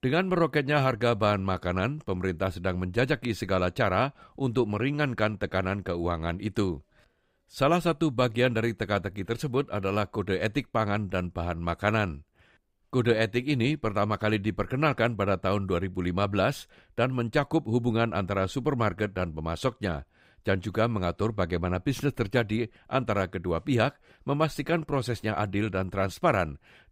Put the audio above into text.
Dengan meroketnya harga bahan makanan, pemerintah sedang menjajaki segala cara untuk meringankan tekanan keuangan itu. Salah satu bagian dari teka-teki tersebut adalah kode etik pangan dan bahan makanan. Kode etik ini pertama kali diperkenalkan pada tahun 2015 dan mencakup hubungan antara supermarket dan pemasoknya dan juga mengatur bagaimana bisnis terjadi antara kedua pihak memastikan prosesnya adil dan transparan